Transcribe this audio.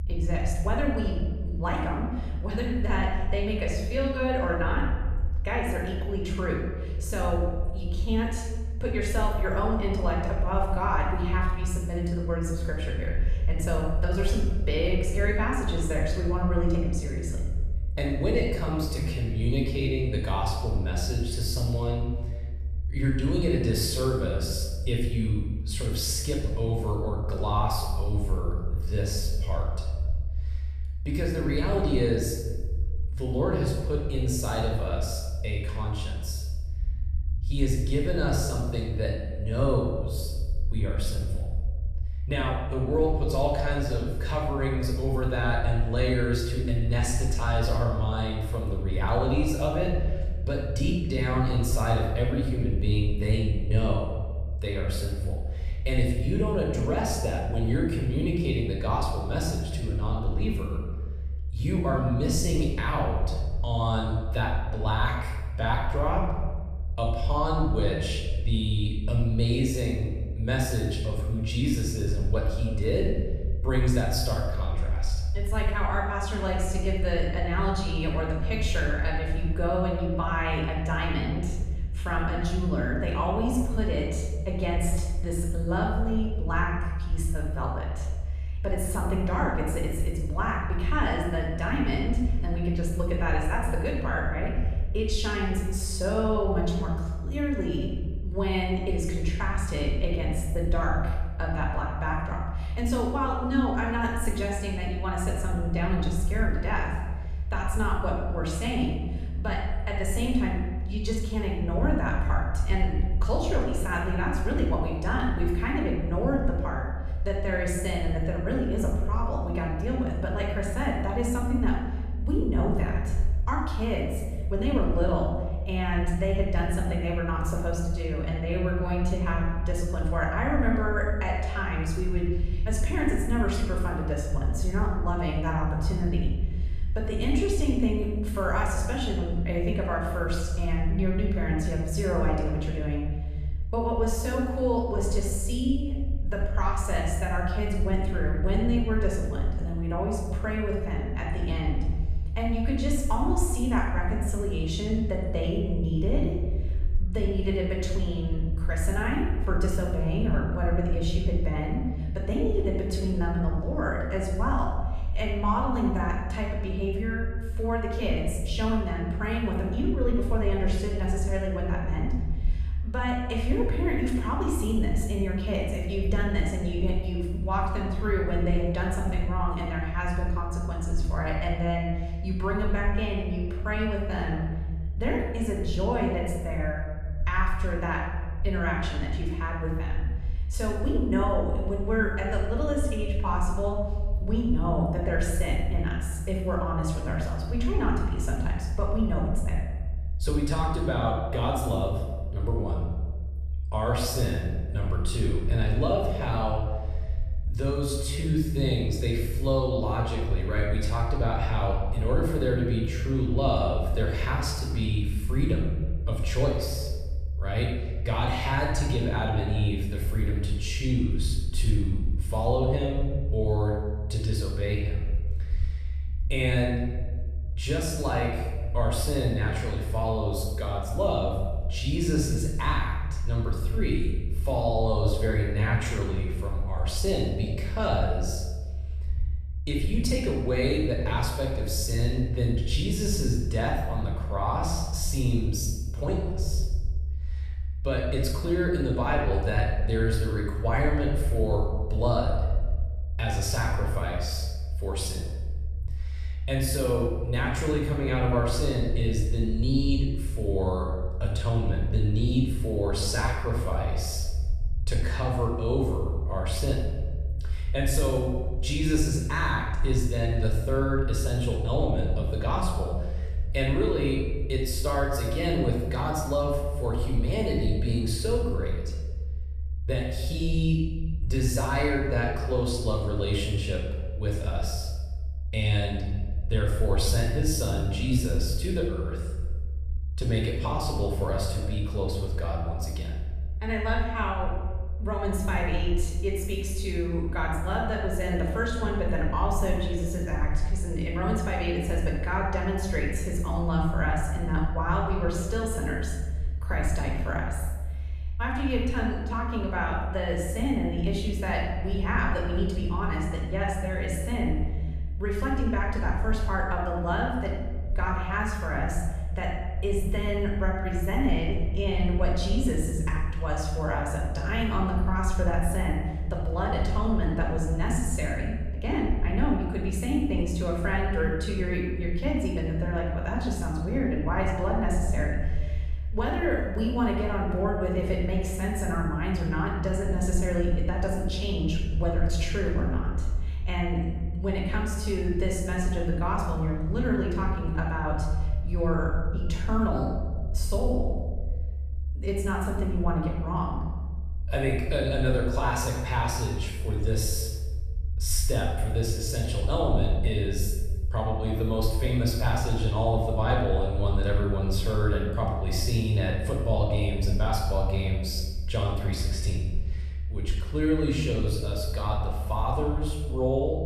exist whether we like them whether that they make us feel good or not guys they're equally true so you can't Put yourself, your own intellect above God, we have to be submitted to the words of scripture here. And so, those are some big, scary passages there. So, we want to really take them seriously. And when it comes to communicating the gospel message to someone, you're doing it a disservice if you sort of skip over or gloss over this part. Because the reality is, the Lord has put inside of us a conscience. He has given us something that knows we are sinful. Now, the world puts all kinds of coverings over that and layers to anesthetize our mind from the realities of it. But deep down inside of every human being, they know they are sinful. And if you don't address that when you're communicating the gospel message to a non believer, you are missing out on that black backdrop. Upon which the amazing message of who Jesus is and what he did brings that stark contrast. It's like how our pastor likes to give the analogy or the picture of if you go and you buy a diamond from a jeweler, they always put it against this lovely black piece of velvet. But it's something dark. It's it's it's black because the diamond, and we can just look at that as that's the good part, right? It shines so much more clearly when it is contrasted against the dark of that black backdrop. And so while no, I'm not suggesting that you want to sit someone down and just scare them to death, that's not what we're saying. But at the same time, you just can't ignore that part. And culturally, sadly, that's really what we've done. We've kind of ignored the part that there is sin and that there really is a problem we got to deal with. But, like Chris said, that is something that we know that our kids, when they were little and they had done something they were not supposed to do and they were going to have discipline for it. I remember at times we would, as parents, it's never super fun to discipline. So, you're not loving that opportunity. But the interesting thing for us, especially when I think of our first and your new parents, you have zero idea what you're doing. But what was so cool was to see the process that our kids went through when they were disciplined. And then we'd always pray with them at the end. And you could just almost see that reconciliation that they needed they needed it between chris and i for disobeying or whatever the issue had been but they needed it between them and the lord as well and modeling that type of behavior for the kids showing them praying with them even really before they understood necessarily what that meant but if you're a parent you've probably seen this in your kids if you've done this and you, you've walked them through when they have done something wrong and there has been consequences for it and then you bring them back in and you pray with them there is a joy that's there after that interaction that you've had with them. So we know when we're at the littlest age possible, we know that there's sin in us if we're honest with ourselves. We try not to be sometimes, but we know it's there. So we talked about God's love, number 1, our sin, number 2, and I love how those two things they flow logically, right? We talked about how in order for there to be true love, there has to be freedom of choice. Right? God had to give Adam and Eve the freedom to choose to follow him or to disobey him. And just like our sin naturally follows God's love, Jesus' act, number three, follows very naturally from our sin because if you take away the aspect of sin, then Jesus' death on the cross seems pointless. But it's clear in the Bible that there is the requirement for blood as a sacrifice for sin. And so, naturally, coming out of our sin is the need for atonement, the need for sacrifice to cover over our sin. And so, Jesus' act is then the third essential element of the gospel. And really, it starts again with God's love for humanity being so great that He desired that close love relationship with us and therefore sent His Son, Jesus, to the earth to make it possible for us to be close with God once again. And I love how. Romans 5 8, it speaks to God's love that was in the first one, but then also Jesus' act. Because in, in Romans 5 8, it says, But God demonstrates his own love for us in that while we were still sinners, Christ died for us. After you had done t- talking about the sin and the issues that we have, that we need to be honest that yes, there is sin, reflecting back to that first part of the love that God has for us, that is then represented in what Jesus' act was for us of dying on the cross for that sin, the blood atonement that was necessary. Again, I know you could be saying things to a friend or to your your kids even that they're like, "Well, that just sounds weird and why is blood necessary?" Whether we want to get on board with if it makes sense in our minds or not doesn't necessarily that doesn't change whether it's true or not. And when it comes to this message of the gospel and you're literally talking about your eternal soul it's not something you want to get wrong i think a- another classic passage for this step for this essential element is probably the most famous passage in all of the bible and one that everyone's heard and probably seen at football games and basketball games john 3:16 which clearly shows us god the father's role